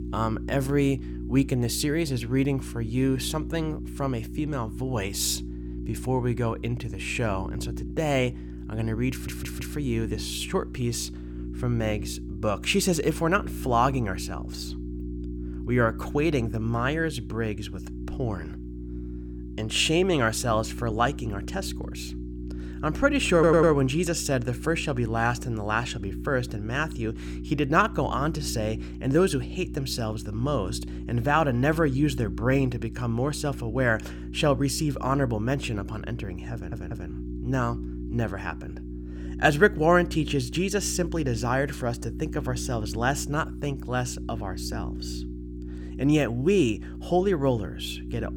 um, every week in this series is reading for you something from a female voice before we go into the show. And so today, I'm going to read for you this short piece from meg's book she says if we're not flogging ourselves we are equating the myers briggs with porn and shaming ourselves for liking our test scores. i'm pretty sure when jesus said the first shall be last and the last shall be first in matthew he did not go on to say and those who hate themselves the most and vow to never use their brain to become more self aware shall receive honorable mention upon entering heaven now never happened. As Rick Warren teaches, Jesus simply desired for us to think of ourselves less, not think less of ourselves. And yet, we, holy rollers, get it